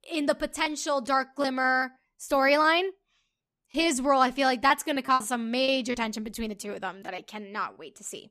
in the potential dark glimmer storyline his role I feel like that's gonna cause some major tension between the two of them that I cannot wait to see